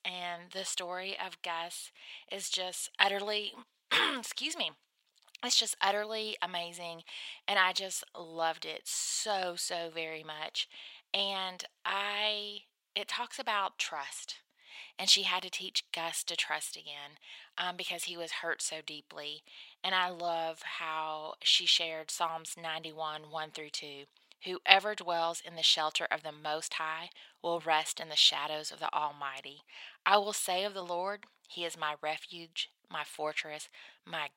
And the story of Gus is just utterly, excuse me, it's just utterly amazing. And I just loved it so, so very much. And I it talks about trust. And she had to teach Gus to trust again um, because he was hurt so deeply. And I love how she shared Psalms 91, 1 through 2. Whoever dwells in the shelter of the Most High will rest in the shadows of the Almighty. I will say of the Lord, He is my refuge. My fortress, my